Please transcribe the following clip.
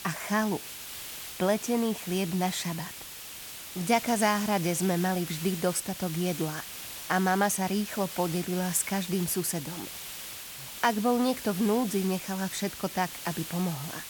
a chalu. Pletený chlieb na šabat. Vďaka záhrade sme mali vždy dostatok jedla a mama sa rýchlo podelila s každým susedom. Ak bol niekto v núdzi, nechala všetko tak, aby pomohla.